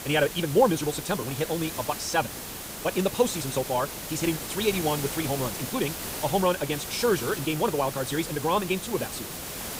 And he had an even more miserable September when he hit only a buck seven. But in the postseason so far, He's hitting 381 with three home runs, including a home run against Scherzer in game one of the wild card series and DeGrom in game two of that series.